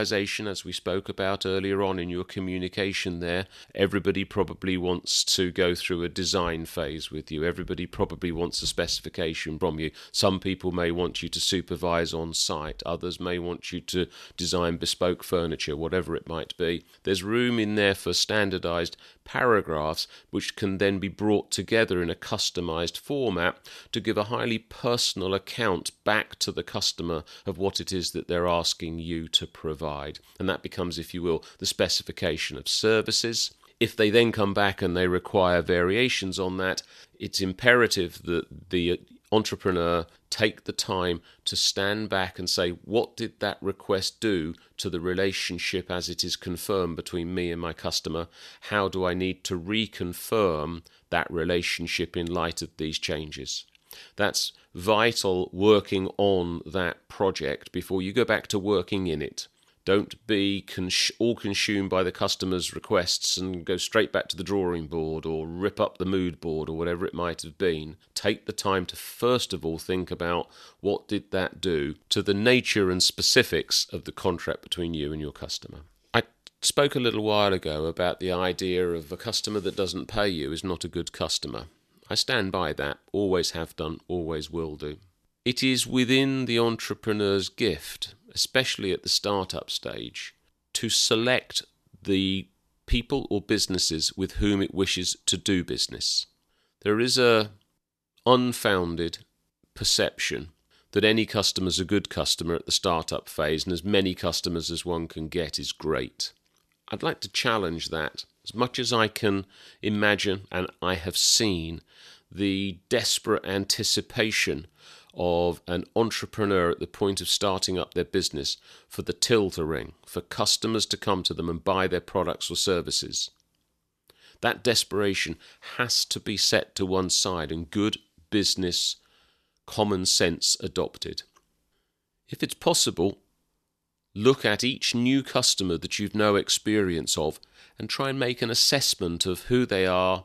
as we spoke about earlier on in your communication there. Everybody probably wants to go through a design phase with you, everybody probably wants a specification from you. Some people may want you to supervise on site, others may want you to design bespoke furniture, whatever it might be. There's room in there for standardized. Paragraphs which can then be brought together in a customized format to give a highly personal account back to the customer of what it is that they're asking you to provide. And that becomes, if you will, the specification of services. If they then come back and they require variations on that, it's imperative that the Entrepreneur, take the time to stand back and say, What did that request do to the relationship as it is confirmed between me and my customer? How do I need to reconfirm that relationship in light of these changes? That's vital working on that project before you go back to working in it. Don't be cons- all consumed by the customer's requests and go straight back to the drawing board or rip up the mood board or whatever it might have been. Take the time to first of all think about what did that do to the nature and specifics of the contract between you and your customer. I spoke a little while ago about the idea of a customer that doesn't pay you is not a good customer. I stand by that, always have done, always will do. It is within the entrepreneur's gift especially at the startup stage to select the people or businesses with whom it wishes to do business there is a unfounded perception that any customer is a good customer at the startup phase and as many customers as one can get is great i'd like to challenge that as much as i can imagine and i have seen the desperate anticipation of an entrepreneur at the point of starting up their business for the till to ring, for customers to come to them and buy their products or services. That desperation has to be set to one side and good business common sense adopted. If it's possible, look at each new customer that you've no experience of and try and make an assessment of who they are,